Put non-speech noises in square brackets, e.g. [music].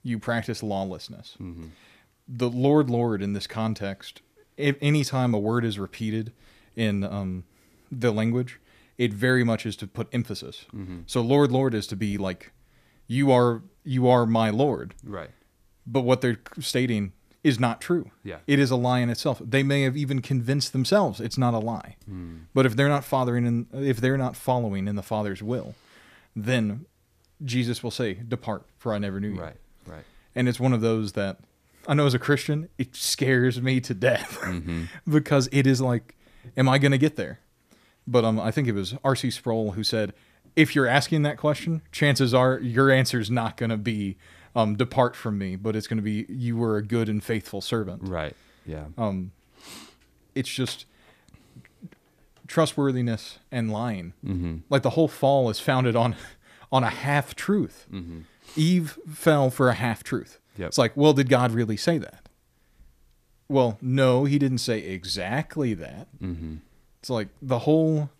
You practice lawlessness. Mm-hmm. The Lord, Lord. In this context, if any time a word is repeated in um, the language, it very much is to put emphasis. Mm-hmm. So, Lord, Lord, is to be like, you are, you are my Lord. Right. But what they're stating. Is not true. Yeah, it is a lie in itself. They may have even convinced themselves it's not a lie, mm. but if they're not fathering in if they're not following in the Father's will, then Jesus will say, "Depart, for I never knew you." Right, yet. right. And it's one of those that I know as a Christian it scares me to death mm-hmm. [laughs] because it is like, "Am I going to get there?" But um, I think it was R.C. Sproul who said, "If you're asking that question, chances are your answer is not going to be." Um, Depart from me, but it's going to be you were a good and faithful servant. Right. Yeah. Um It's just trustworthiness and lying. Mm-hmm. Like the whole fall is founded on, on a half truth. Mm-hmm. Eve fell for a half truth. Yep. It's like, well, did God really say that? Well, no, He didn't say exactly that. Mm-hmm. It's like the whole